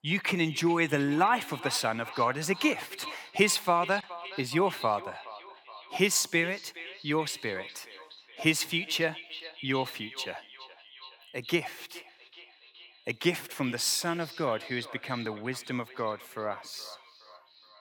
you can enjoy the life of the Son of God as a gift. His Father is your Father, his Spirit, your Spirit, his future, your future. A gift. A gift from the Son of God who has become the wisdom of God for us.